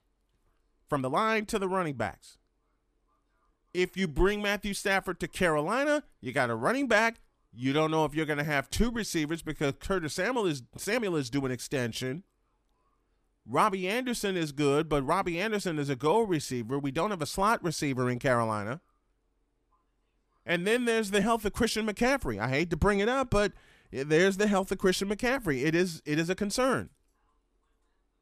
From the line to the running backs. If you bring Matthew Stafford to Carolina, you got a running back. You don't know if you're going to have two receivers because Curtis Samuel is Samuel is doing extension. Robbie Anderson is good, but Robbie Anderson is a goal receiver. We don't have a slot receiver in Carolina. And then there's the health of Christian McCaffrey. I hate to bring it up, but there's the health of Christian McCaffrey. It is it is a concern.